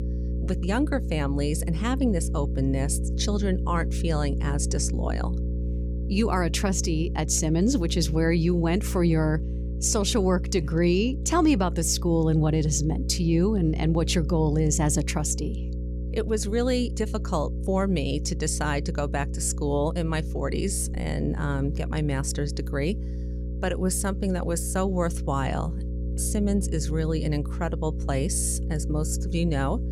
With younger families and having this openness, children aren't feeling as disloyal. You are a trustee at Simmons, which is where you went for your social work degree tell me about the school and what it has meant to you and, and what your goal is as a trustee it was really difficult for me to decide to go back to school in my 40s and um, get my master's degree but it was something that was so worthwhile simmons is really an incredible place as most of you know